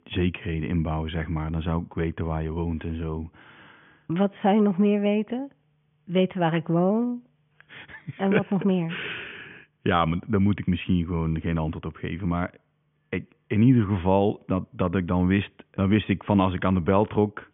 zekerheden inbouwen, zeg maar. Dan zou ik weten waar je woont en zo. Wat zou je nog meer weten? Weten waar ik woon en wat nog meer? Ja, maar daar moet ik misschien gewoon geen antwoord op geven. Maar ik, in ieder geval, dat, dat ik dan wist. Dan wist ik van als ik aan de bel trok,